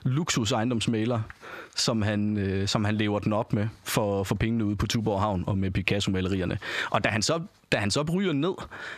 luksus ejendomsmaler, som han, øh, som han lever den op med for, for pengene ude på Tuborg og med Picasso-malerierne. Og da han så, da han så ned,